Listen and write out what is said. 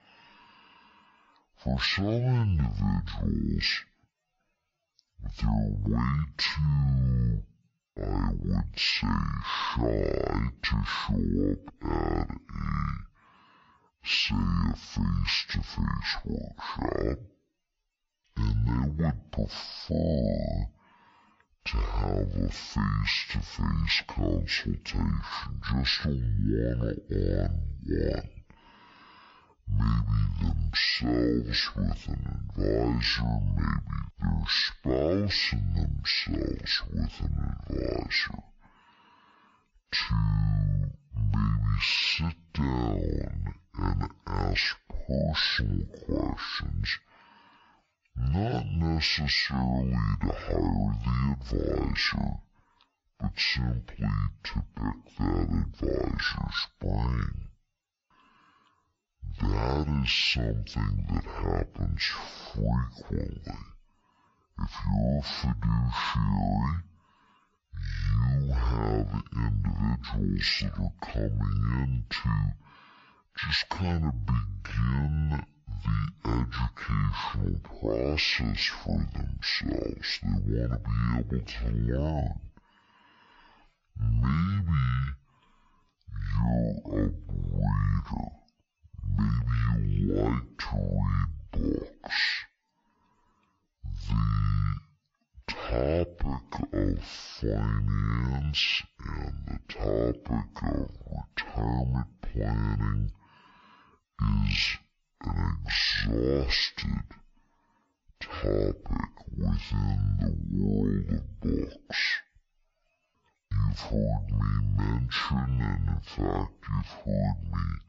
For some individuals, they're way too, I would say, shy to show up at a, say, a face to face workshop. And they would prefer to have a face to face consultation, just a one on one. Maybe themselves with an advisor, maybe their spouse and themselves with an advisor to maybe sit down and ask personal questions, not necessarily to hire the advisor, but simply to pick that advisor's brain. That is something that happens frequently. If you're a fiduciary, you have individuals that are coming in to just kind of begin the educational process for themselves. They want to be able to learn. Maybe you're a reader. Maybe you like to read books. The topic of finance and the topic of retirement planning is an exhausted topic within the world of books. You've heard me mention, and in fact, you've heard me